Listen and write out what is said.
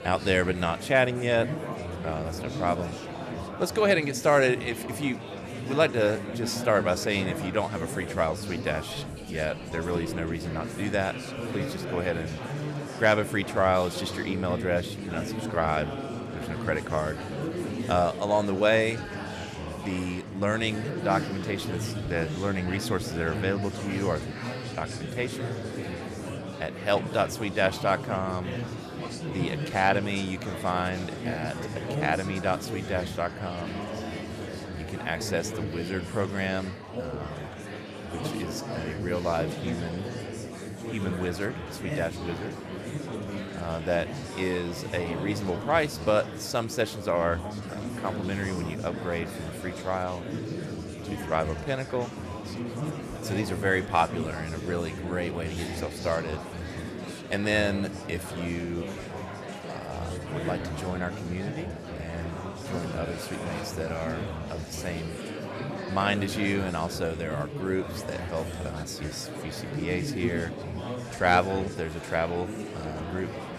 out there, but not chatting yet. Uh, that's no problem. Let's go ahead and get started. If, if you would like to just start by saying, if you don't have a free trial sweet dash yet, there really is no reason not to do that. Please just go ahead and grab a free trial. It's just your email address. You can unsubscribe. There's no credit card. Uh, along the way, the learning documentation is the learning resources that are available to you are the documentation at help.sweet The academy you can find at academy.sweet You can access the wizard program, uh, which is a real live human human wizard, Sweet suite- Dash Wizard. Uh, that is a reasonable price, but some sessions are. Uh, complimentary when you upgrade from a free trial to Thrive or Pinnacle. So these are very popular and a really great way to get yourself started. And then if you uh, would like to join our community and join other sweet mates that are of the same mind as you, and also there are groups that help, I uh, see a few CPAs here. Travel, there's a travel uh, group,